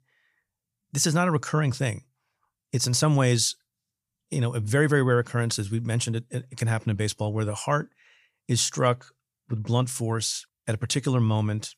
this is not a recurring thing. It's in some ways, you know, a very, very rare occurrence, as we've mentioned, it, it can happen in baseball where the heart is struck with blunt force at a particular moment,